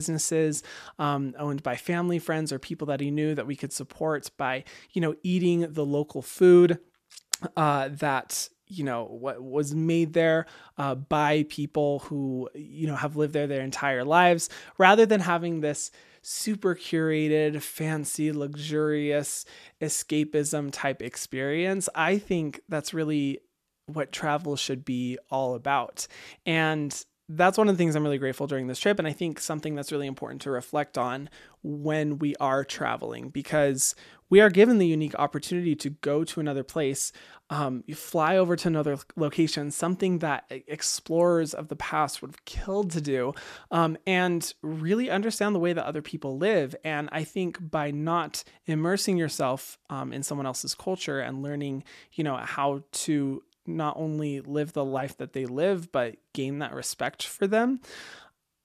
um, owned by family, friends, or people that he knew that we could support, by you know, eating the local food uh, that. You know, what was made there uh, by people who, you know, have lived there their entire lives, rather than having this super curated, fancy, luxurious escapism type experience, I think that's really what travel should be all about. And that's one of the things i'm really grateful during this trip and i think something that's really important to reflect on when we are traveling because we are given the unique opportunity to go to another place um, you fly over to another location something that explorers of the past would have killed to do um, and really understand the way that other people live and i think by not immersing yourself um, in someone else's culture and learning you know how to not only live the life that they live, but gain that respect for them,